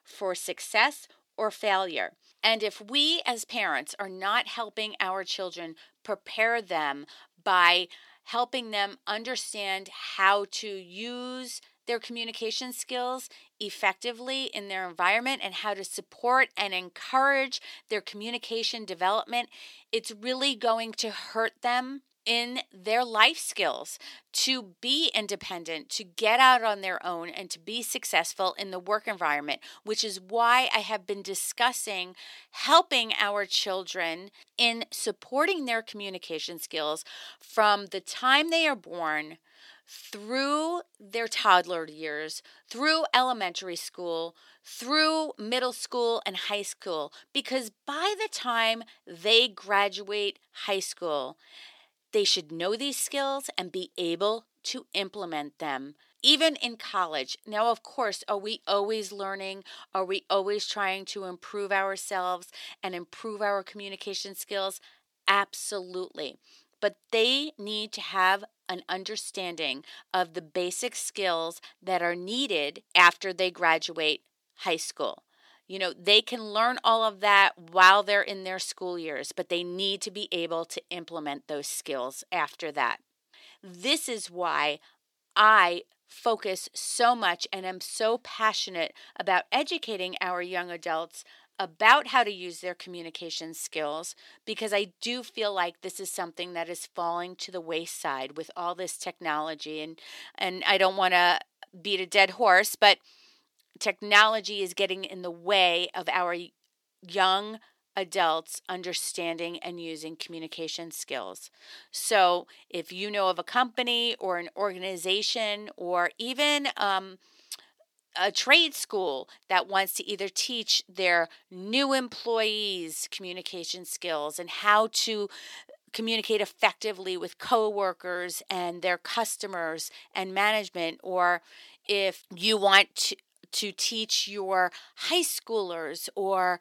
for success or failure. And if we as parents are not helping our children prepare them by helping them understand how to use, their communication skills effectively in their environment and how to support and encourage their communication development, it's really going to hurt them in their life skills to be independent, to get out on their own, and to be successful in the work environment, which is why I have been discussing helping our children in supporting their communication skills from the time they are born. Through their toddler years, through elementary school, through middle school and high school, because by the time they graduate high school, they should know these skills and be able to implement them, even in college. Now, of course, are we always learning? Are we always trying to improve ourselves and improve our communication skills? Absolutely. But they need to have an understanding of the basic skills that are needed after they graduate high school. You know, they can learn all of that while they're in their school years, but they need to be able to implement those skills after that. This is why I focus so much and am so passionate about educating our young adults about how to use their communication skills because I do feel like this is something that is falling to the wayside with all this technology and and I don't want to beat a dead horse, but technology is getting in the way of our young adults understanding and using communication skills. So if you know of a company or an organization or even um a trade school that wants to either teach their new employees communication skills and how to communicate effectively with coworkers and their customers and management, or if you want to. To teach your high schoolers or